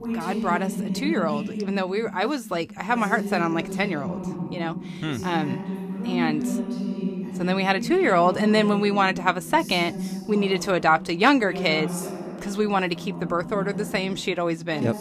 god brought us a two-year-old even though we were, i was like i had my heart set on like a 10 year old you know hmm. um and so then we had a two-year-old and then when we wanted to have a second we needed to adopt a younger kids because we wanted to keep the birth order the same she had always been yep.